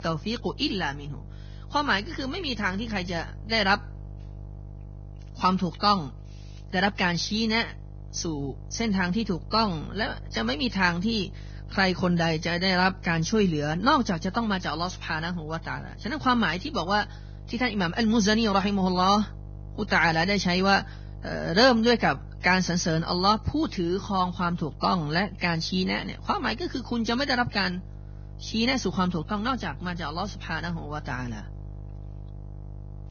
แลคือไม่มีทางที่ใครจะได้รับความถูกต้องได้รับการชี้แนะสู่เส้นทางที่ถูกต้องและจะไม่มีทางที่ใครคนใดจะได้รับการช่วยเหลือนอกจากจะต้องมาจากลอสพานะครับวะาตาลาฉะนั้นความหมายที่บอกว่าที่ท่านอิหม่ามอัลมุซนีอัลรัฮิมุฮัมมัดละุต้าาลาได้ใช้ว่าเริ่มด้วยกับการสันเสริญอัลลอฮ์ผู้ถือครองความถูกต้องและการชี้แนะเนี่ยความหมายก็คือคุณจะไม่ได้รับการชี้แนะสู่ความถูกต้องนอกจากมาจากอัลลอฮ์สุภาณะฮุวาตาละแ